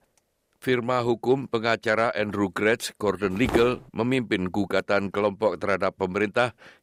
Firma hukum pengacara Andrew Gretz, Gordon Legal, memimpin gugatan kelompok terhadap pemerintah